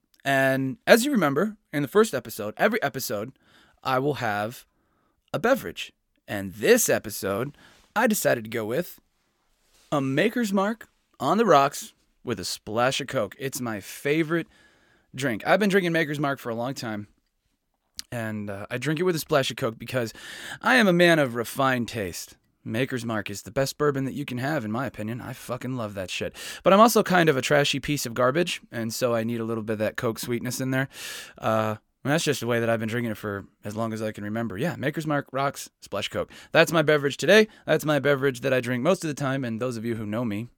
And as you remember in the first episode, every episode, I will have a beverage. And this episode, I decided to go with a Maker's Mark on the rocks with a splash of Coke. It's my favorite drink. I've been drinking Maker's Mark for a long time. And uh, I drink it with a splash of Coke because I am a man of refined taste. Maker's Mark is the best bourbon that you can have, in my opinion. I fucking love that shit. But I'm also kind of a trashy piece of garbage. And so I need a little bit of that Coke sweetness in there. Uh,. I mean, that's just the way that I've been drinking it for as long as I can remember. Yeah, Maker's Mark rocks, Splash Coke. That's my beverage today. That's my beverage that I drink most of the time. And those of you who know me